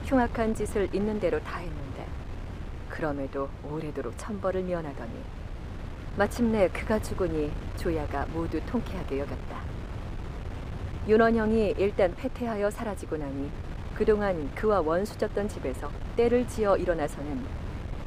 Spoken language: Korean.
흉악한 짓을 있는 대로 다 했는데 그럼에도 오래도록 천벌을 면하더니 마침내 그가 죽으니 조야가 모두 통쾌하게 여겼다. 윤원형이 일단 패퇴하여 사라지고 나니 그동안 그와 원수졌던 집에서 떼를 지어 일어나서는